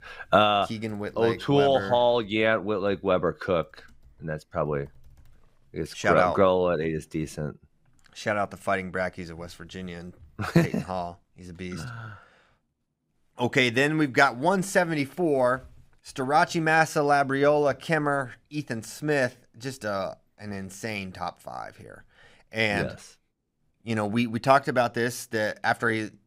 uh, Keegan Whitlake. O'Toole, Weber. Hall, Yant, Whitlake, Weber, Cook. And that's probably, I guess, Shout Gr- out. Gr- Gr- at eight is decent. Shout out the fighting brackies of West Virginia and Peyton Hall. He's a beast. Okay, then we've got 174, Storrachi Massa, Labriola, Kemmer, Ethan Smith. Just a uh, an insane top five here. And yes. you know, we, we talked about this that after he